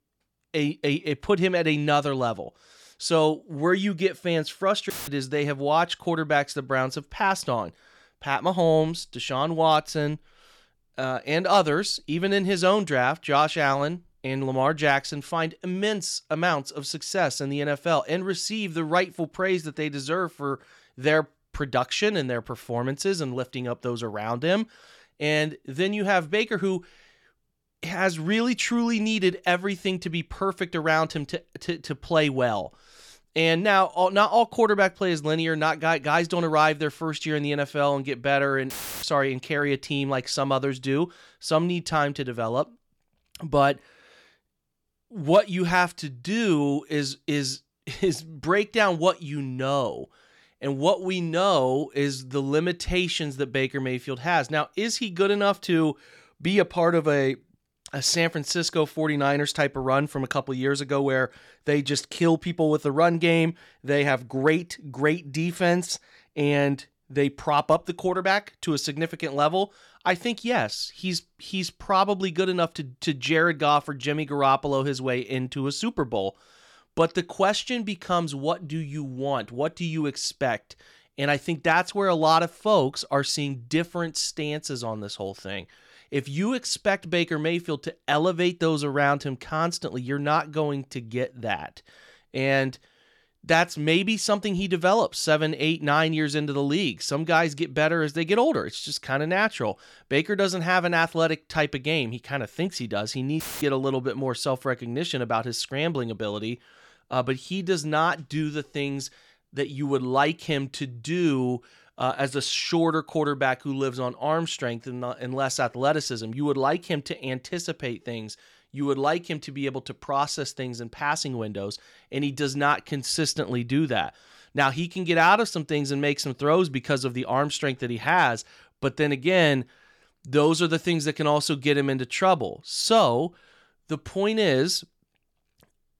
a, a, a put him at another level. So, where you get fans frustrated is they have watched quarterbacks the Browns have passed on Pat Mahomes, Deshaun Watson, uh, and others, even in his own draft, Josh Allen. And Lamar Jackson find immense amounts of success in the NFL and receive the rightful praise that they deserve for their production and their performances and lifting up those around him. And then you have Baker, who has really truly needed everything to be perfect around him to to, to play well. And now, all, not all quarterback play is linear. Not guy guys don't arrive their first year in the NFL and get better and sorry and carry a team like some others do. Some need time to develop, but what you have to do is is is break down what you know. And what we know is the limitations that Baker Mayfield has. Now, is he good enough to be a part of a, a San Francisco 49ers type of run from a couple of years ago where they just kill people with the run game? They have great, great defense, and they prop up the quarterback to a significant level. I think yes. He's he's probably good enough to to Jared Goff or Jimmy Garoppolo his way into a Super Bowl. But the question becomes what do you want? What do you expect? And I think that's where a lot of folks are seeing different stances on this whole thing. If you expect Baker Mayfield to elevate those around him constantly, you're not going to get that. And that's maybe something he develops seven eight nine years into the league some guys get better as they get older it's just kind of natural baker doesn't have an athletic type of game he kind of thinks he does he needs get a little bit more self-recognition about his scrambling ability uh, but he does not do the things that you would like him to do uh, as a shorter quarterback who lives on arm strength and, not, and less athleticism you would like him to anticipate things you would like him to be able to process things in passing windows, and he does not consistently do that. Now, he can get out of some things and make some throws because of the arm strength that he has, but then again, those are the things that can also get him into trouble. So, the point is,